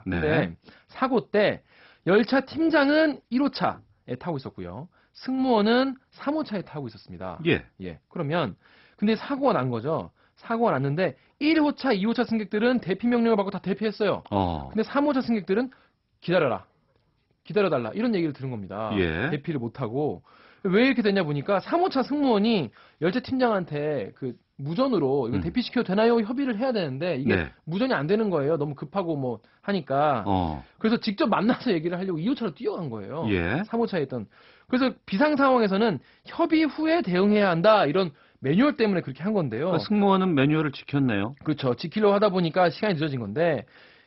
그런데 네. 사고 때 열차 팀장은 1호차에 타고 있었고요. 승무원은 3호차에 타고 있었습니다. 예. 예. 그러면 근데 사고가 난 거죠. 사고가 났는데 1호차, 2호차 승객들은 대피 명령을 받고 다 대피했어요. 어. 근데 3호차 승객들은 기다려라, 기다려달라 이런 얘기를 들은 겁니다. 예. 대피를 못 하고 왜 이렇게 됐냐 보니까 3호차 승무원이 열차 팀장한테 그 무전으로 대피 시켜도 되나요? 협의를 해야 되는데 이게 네. 무전이 안 되는 거예요. 너무 급하고 뭐 하니까 어. 그래서 직접 만나서 얘기를 하려고 2호차로 뛰어간 거예요. 예. 3호차에 있던 그래서 비상 상황에서는 협의 후에 대응해야 한다 이런. 매뉴얼 때문에 그렇게 한 건데요 아, 승무원은 매뉴얼을 지켰네요 그렇죠 지키려 하다 보니까 시간이 늦어진 건데